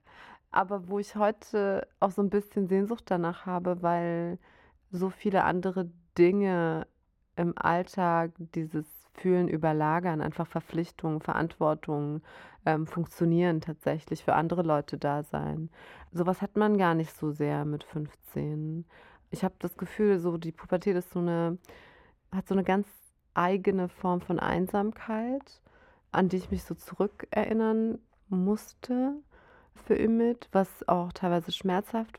Aber wo ich heute auch so ein bisschen Sehnsucht danach habe, weil so viele andere Dinge im Alltag dieses Fühlen überlagern, einfach Verpflichtungen, Verantwortung ähm, funktionieren tatsächlich für andere Leute da sein. Sowas hat man gar nicht so sehr mit 15. Ich habe das Gefühl, so die Pubertät ist so eine hat so eine ganz eigene Form von Einsamkeit an die ich mich so zurückerinnern musste für mit, was auch teilweise schmerzhaft